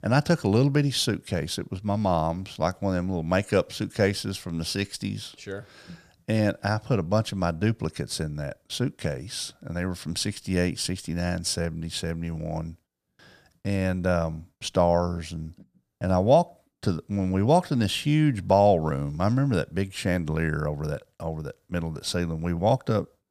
and i took a little bitty suitcase it was my mom's like one of them little makeup suitcases from the 60s sure and i put a bunch of my duplicates in that suitcase and they were from 68 69 70 71 and um, stars and and i walked to the, when we walked in this huge ballroom i remember that big chandelier over that over that middle of the ceiling we walked up